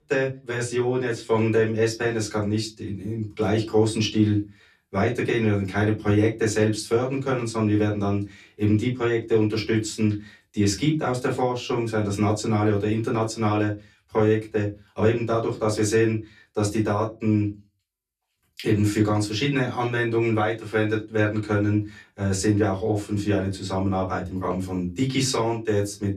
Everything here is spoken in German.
Version jetzt von dem SPN. Es kann nicht im gleich großen Stil weitergehen. Wir werden keine Projekte selbst fördern können, sondern wir werden dann eben die Projekte unterstützen, die es gibt aus der Forschung, seien das nationale oder internationale Projekte. Aber eben dadurch, dass wir sehen, dass die Daten eben für ganz verschiedene Anwendungen weiterverwendet werden können, sind wir auch offen für eine Zusammenarbeit im Rahmen von DigiSant, jetzt mit